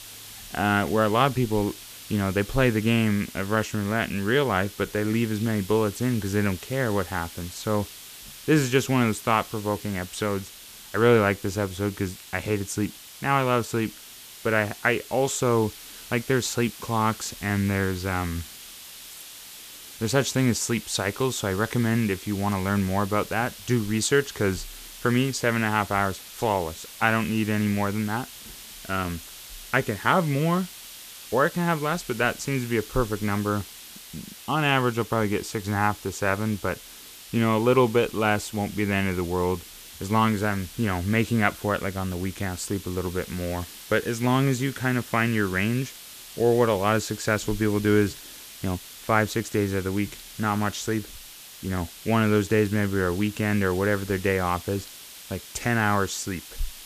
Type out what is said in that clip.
Uh, where a lot of people, you know, they play the game of Russian roulette in real life, but they leave as many bullets in because they don't care what happens. So this is just one of those thought-provoking episodes. I really like this episode because I hated sleep. Now I love sleep, but I, I also. Like there's sleep clocks and there's um, there's such thing as sleep cycles. So I recommend if you want to learn more about that, do research. Cause for me, seven and a half hours, flawless. I don't need any more than that. Um, I can have more, or I can have less. But that seems to be a perfect number. On average, I'll probably get six and a half to seven. But you know, a little bit less won't be the end of the world as long as I'm you know making up for it. Like on the weekend, I'll sleep a little bit more. But as long as you kind of find your range, or what a lot of successful people do is, you know, five, six days of the week, not much sleep. You know, one of those days, maybe a weekend or whatever their day off is, like 10 hours sleep.